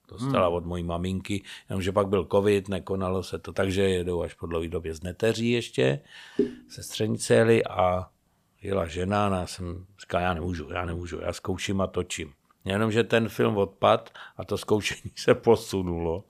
dostala od mojí maminky, jenomže pak byl covid, nekonalo se to, takže jedou až po dlouhé době z neteří ještě, se střednicely a jela žena, a já jsem říkal, já nemůžu, já nemůžu, já zkouším a točím. Jenomže že ten film odpad a to zkoušení se posunulo.